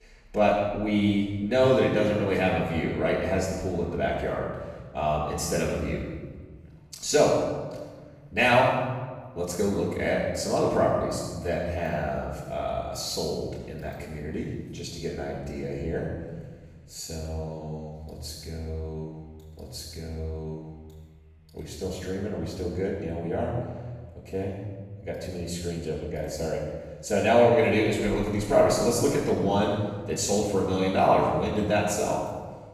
but we know that it doesn't really have a view, right? It has the pool in the backyard um, instead of a view. So now let's go look at some other properties that have uh, sold in that community just to get an idea here. So let's go. Let's go. Are we still streaming? Are we still good? Yeah, we are. Okay. I got too many screens open, guys. Sorry. So now what we're going to do is we're going to look at these properties. So let's look at the one that sold for a million dollars. When did that sell?